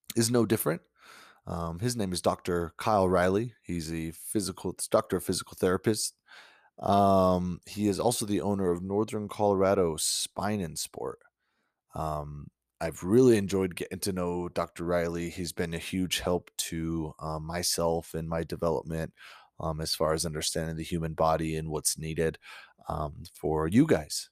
is no different. Um, his name is dr. Kyle Riley. He's a physical doctor physical therapist um, He is also the owner of Northern Colorado spine and sport um, I've really enjoyed getting to know. Dr. Riley. He's been a huge help to uh, Myself and my development um, as far as understanding the human body and what's needed um, for you guys